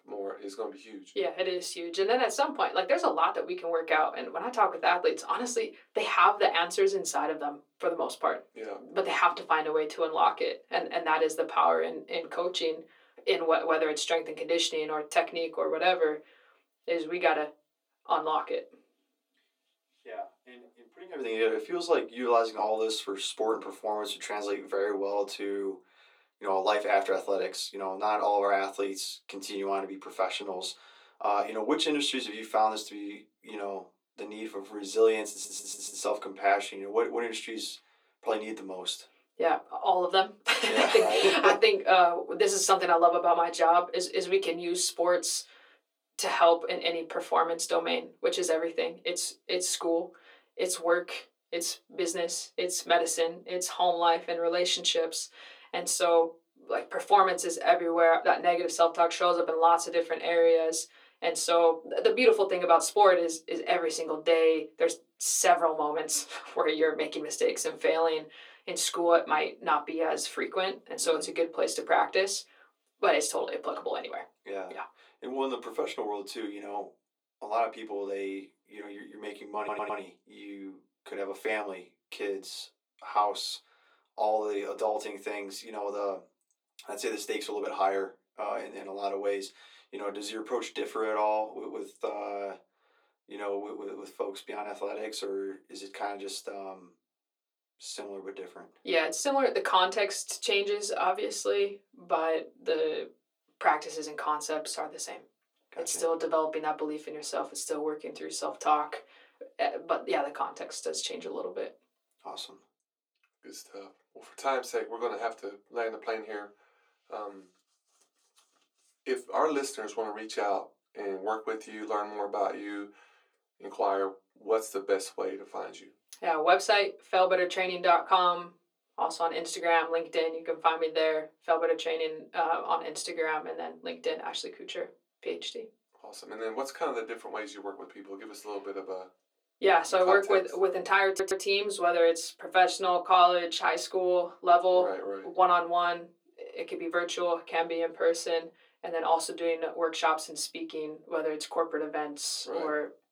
more is going to be huge. Yeah, it is huge. And then at some point, like there's a lot that we can work out. And when I talk with athletes, honestly, they have the answers inside of them for the most part. Yeah. But they have to find a way to unlock it. And and that is the power in in coaching in wh- whether it's strength and conditioning or technique or whatever is we gotta unlock it. Yeah. And in putting everything together, it feels like utilizing all this for sport and performance to translate very well to, you know, a life after athletics. You know, not all of our athletes continue on to be professionals. Uh, you know, which industries have you found this to be, you know, the need for resilience and self compassion. You know, what what industries probably need the most? Yeah, all of them. Yeah. I think, <Right. laughs> I think uh, this is something I love about my job is is we can use sports to help in any performance domain which is everything. It's it's school, it's work, it's business, it's medicine, it's home life and relationships. And so like performance is everywhere. That negative self-talk shows up in lots of different areas. And so th- the beautiful thing about sport is is every single day there's several moments where you're making mistakes and failing in school it might not be as frequent and so mm-hmm. it's a good place to practice but it's totally applicable anywhere. Yeah. yeah. And well, in the professional world too, you know, a lot of people they, you know, you're, you're making money. You could have a family, kids, house, all the adulting things. You know, the, I'd say the stakes are a little bit higher uh, in in a lot of ways. You know, does your approach differ at all with, with, uh, you know, with with folks beyond athletics, or is it kind of just um, similar but different? Yeah, it's similar. The context changes obviously, but the practices and concepts are the same. It's still developing that belief in yourself. It's still working through self talk. But yeah, the context does change a little bit. Awesome. Good stuff. Well, for time's sake, we're going to have to land the plane here. Um, if our listeners want to reach out and work with you, learn more about you, inquire, what's the best way to find you? Yeah, website, failbettertraining.com. Also on Instagram, LinkedIn. You can find me there, fellbettertraining uh, on Instagram, and then LinkedIn, Ashley Kucher. PhD awesome and then what's kind of the different ways you work with people give us a little bit of a yeah so I context. work with with entire teams whether it's professional college high school level right, right. one-on-one it could be virtual can be in person and then also doing workshops and speaking whether it's corporate events right. or